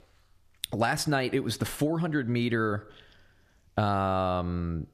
last night it was the 400-meter um,